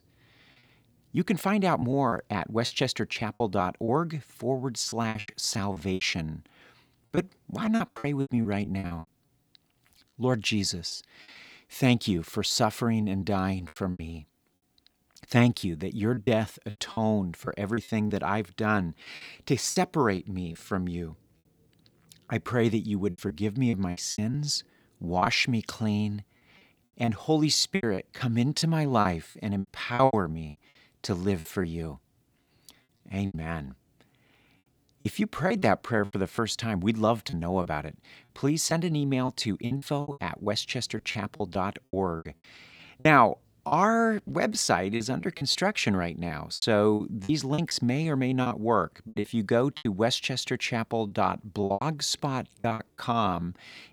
You can find out more at westchesterchapel.org forward slash salvation. But why not pray with me right now? Lord Jesus, Thank you for suffering and dying for me. Thank you that your death atoned for everything that I've done to separate me from you. I pray that you would forgive me of my sins, wash me clean, and Holy Spirit, come into my life and empower me to live for you. Amen. If you prayed that prayer for the first time, we'd love to know about it. Please send an email to info at westchesterchapel.org. Now, our website is under construction right now, so these links may or may not work. But if you go to westchesterchapel.blogspot.com,